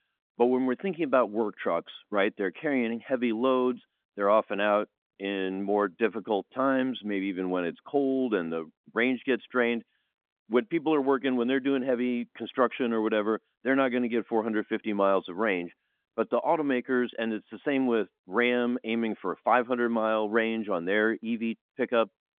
But when we're thinking about work trucks, right, they're carrying heavy loads. They're often out in more difficult times, maybe even when it's cold and the range gets drained. When people are working when they're doing heavy construction or whatever, they're not going to get 450 miles of range. But the automakers, and it's the same with RAM aiming for a 500 mile range on their EV pickup